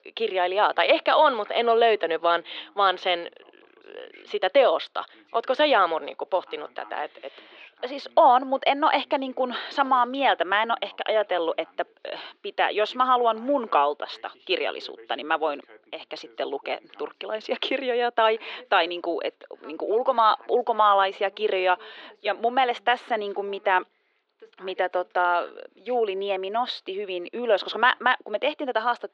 kirjailijaa, tai ehkä on, mutta en ole löytänyt vaan, vaan sen sitä teosta. Oletko se Jaamur, niinku, pohtinut tätä? että... Et siis on, mutta en ole ehkä niin kuin samaa mieltä. Mä en ole ehkä ajatellut, että pitää, jos mä haluan mun kaltaista kirjallisuutta, niin mä voin ehkä sitten lukea turkkilaisia kirjoja tai, tai niin kuin, että niin ulkoma- ulkomaalaisia kirjoja. Ja mun mielestä tässä, niin mitä, mitä tota Juuli Niemi nosti hyvin ylös, koska mä, mä, kun me tehtiin tätä